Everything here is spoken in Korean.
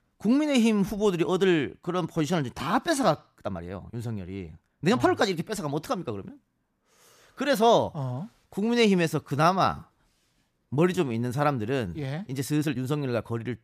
국민의힘 후보들이 얻을 그런 포지션을 다 뺏어갔단 말이에요, 윤석열이. 내년 어. 8월까지 이렇게 뺏어가면 어떡합니까, 그러면? 그래서 어. 국민의힘에서 그나마 머리 좀 있는 사람들은 예. 이제 슬슬 윤석열과 거리를